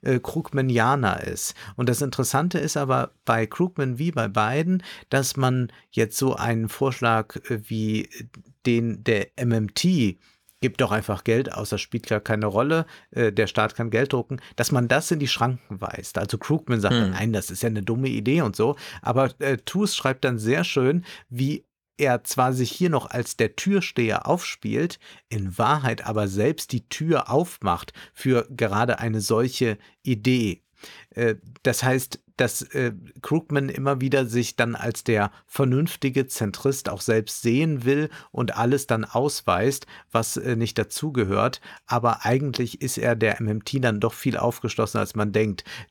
Krugmanianer ist. Und das interessante ist aber bei Krugman wie bei Biden, dass man jetzt so einen Vorschlag äh, wie den der MMT Gebt doch einfach Geld, außer das spielt gar keine Rolle, äh, der Staat kann Geld drucken, dass man das in die Schranken weist. Also Krugman sagt hm. dann: Nein, das ist ja eine dumme Idee und so. Aber äh, Tous schreibt dann sehr schön, wie er zwar sich hier noch als der Türsteher aufspielt, in Wahrheit aber selbst die Tür aufmacht für gerade eine solche Idee. Äh, das heißt, dass äh, Krugman immer wieder sich dann als der vernünftige Zentrist auch selbst sehen will und alles dann ausweist, was äh, nicht dazugehört. Aber eigentlich ist er der MMT dann doch viel aufgeschlossen, als man denkt.